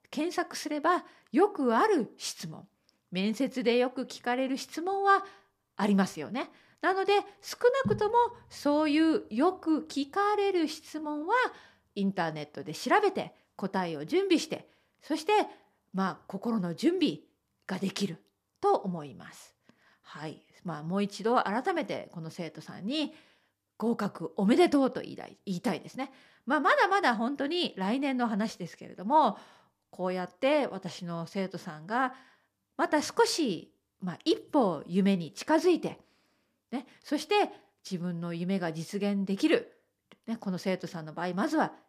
検索すればよくある質問、面接でよく聞かれる質問はありますよね。なので、少なくともそういうよく聞かれる質問は、インターネットで調べて、答えを準備して、そして、まあ、心の準備ができると思います。はい。まあ、もう一度改めてこの生徒さんに合格おめでとうと言いたい,言い,たいですね。まあ、まだまだ本当に来年の話ですけれども、こうやって私の生徒さんがまた少し、まあ、一歩夢に近づいて、ね、そして自分の夢が実現できる、ね、この生徒さんの場合、まずは